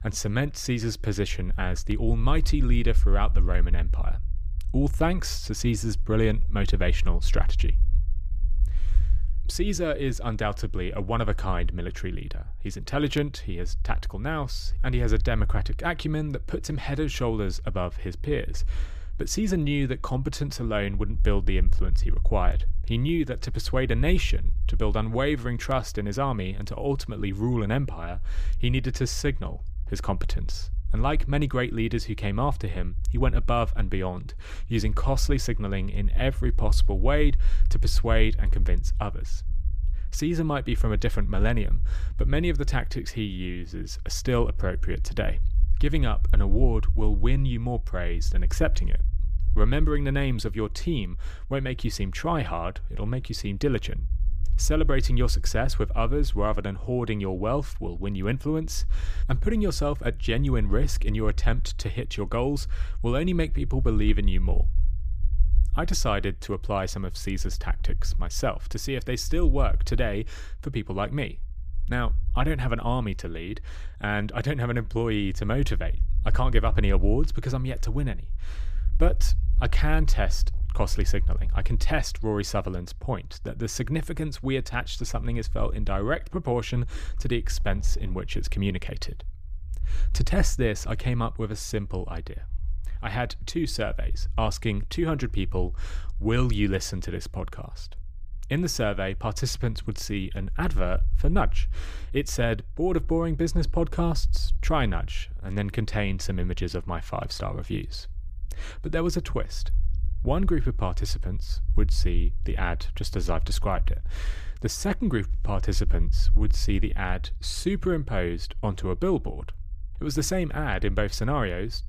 and cement Caesar's position as the almighty leader throughout the Roman Empire. All thanks to Caesar's brilliant motivational strategy. Caesar is undoubtedly a one of a kind military leader. He's intelligent, he has tactical nous, and he has a democratic acumen that puts him head and shoulders above his peers. But Caesar knew that competence alone wouldn't build the influence he required. He knew that to persuade a nation, to build unwavering trust in his army, and to ultimately rule an empire, he needed to signal his competence. And like many great leaders who came after him, he went above and beyond, using costly signalling in every possible way to persuade and convince others. Caesar might be from a different millennium, but many of the tactics he uses are still appropriate today. Giving up an award will win you more praise than accepting it. Remembering the names of your team won't make you seem try hard, it'll make you seem diligent. Celebrating your success with others rather than hoarding your wealth will win you influence, and putting yourself at genuine risk in your attempt to hit your goals will only make people believe in you more. I decided to apply some of Caesar's tactics myself to see if they still work today for people like me. Now, I don't have an army to lead, and I don't have an employee to motivate. I can't give up any awards because I'm yet to win any but i can test costly signalling i can test rory sutherland's point that the significance we attach to something is felt in direct proportion to the expense in which it's communicated to test this i came up with a simple idea i had two surveys asking 200 people will you listen to this podcast in the survey participants would see an advert for nudge it said board of boring business podcasts try nudge and then contained some images of my five-star reviews but there was a twist. One group of participants would see the ad just as I've described it. The second group of participants would see the ad superimposed onto a billboard. It was the same ad in both scenarios,